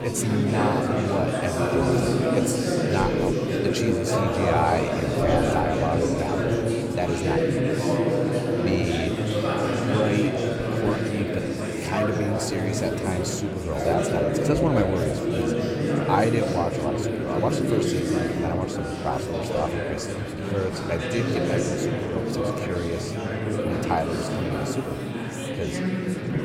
it's not what everything else, it's, it's not how the cheesy CGI and bad dialogue of Batwoman. That is not in this. The bright, quirky but kind of being serious at times Supergirl that's not it. because that's one of my worries because I didn't watch a lot of Supergirl I watched the first season and then I watched some of the crossover stuff and Christ of the Infinite Earths and I did get back into Supergirl because I was curious when Tyler was coming in as Superman because